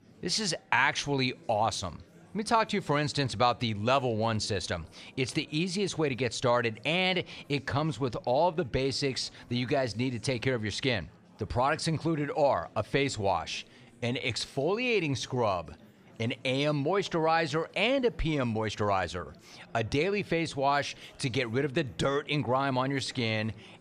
This is actually awesome. Let me talk to you, for instance, about the level one system. It's the easiest way to get started and it comes with all of the basics that you guys need to take care of your skin. The products included are a face wash, an exfoliating scrub, an am moisturizer and a pm moisturizer a daily face wash to get rid of the dirt and grime on your skin